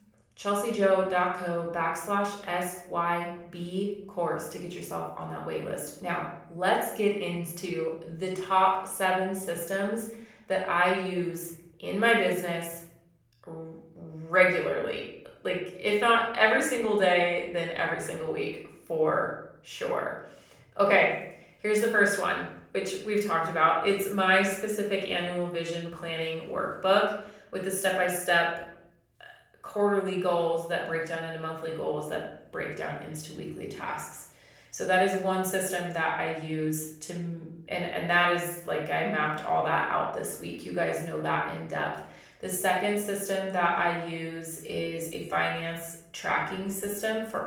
chelsea.jo.co backslash s y b Course to get yourself on that wait list. Now, let's get into the top seven systems that I use in my business r- regularly. Like, if not every single day, then every single week for sure. Okay, here's the first one, which we've talked about it's my specific annual vision planning workbook with the step by step quarterly goals that break down into monthly goals that. Breakdown into weekly tasks, so that is one system that I use to, and and that is like I mapped all that out this week. You guys know that in depth. The second system that I use is a finance tracking system for